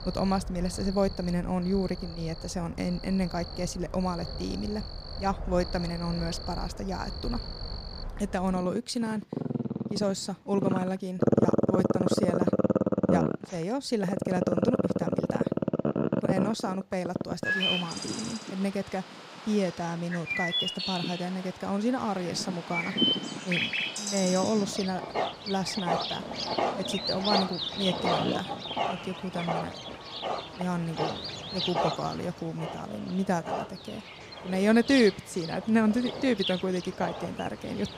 Mutta omasta mielestä se voittaminen on juurikin niin, että se on ennen kaikkea sille omalle tiimille. Ja voittaminen on myös parasta jaettuna. Että on ollut yksinään kisoissa ulkomaillakin ja voittanut siellä. Ja se ei ole sillä hetkellä tuntunut yhtään miltään, kun en ole saanut peilattua sitä siihen omaan tiimiin. Että ne, ketkä tietää minut kaikkeista parhaiten ja ne, ketkä on siinä arjessa mukana, niin ne ei ole ollut siinä läsnä. Että, että sitten on vain niin miettinyt, että, että joku tämmöinen ihan niin kuin joku pokaali, joku mitali, mitä tällä tekee kun ne ei ole ne tyypit siinä. Et ne on ty- tyypit on kuitenkin kaikkein tärkein